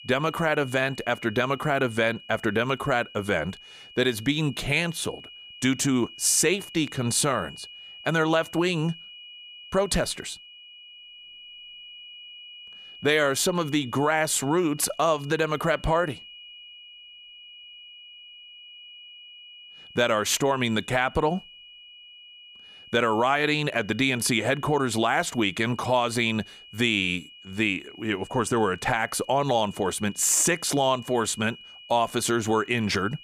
democrat event after democrat event after democrat event that is being canceled due to safety concerns and their left-wing protesters they are some of the grassroots of the democrat party that are storming the capitol that are rioting at the DNC headquarters last weekend, causing the the of course there were attacks on law enforcement. Six law enforcement officers were injured.